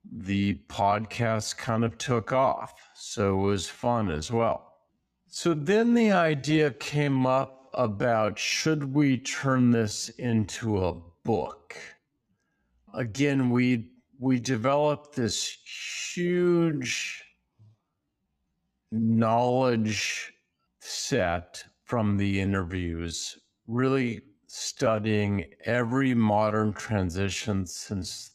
the podcast kind of took off so it was fun as well so then the idea came up about should we turn this into a book again we we developed this huge knowledge set from the interviews really studying every modern transition since